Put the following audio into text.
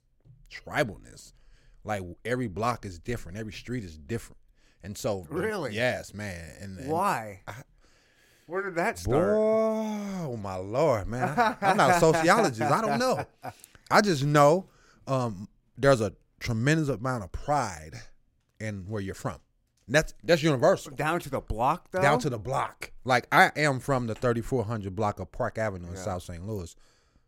tribalness like every block is different every street is different and so really the, yes man and, and why I, where did that start boy, oh my lord man I, i'm not a sociologist i don't know i just know um, there's a tremendous amount of pride in where you're from that's that's universal. Down to the block, though. Down to the block. Like I am from the thirty four hundred block of Park Avenue in okay. South St. Louis.